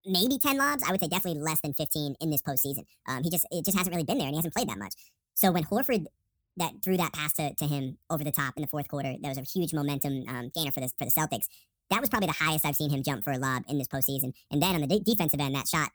maybe 10 lobs. I would say definitely less than 15 in this postseason. Um, he just it just hasn't really been there and he hasn't played that much. So when Horford that threw that pass to to him, over the top in the fourth quarter, that was a huge momentum um, gainer for this, for the Celtics. That was probably the highest I've seen him jump for a lob in this postseason. And then on the de- defensive end, that shot,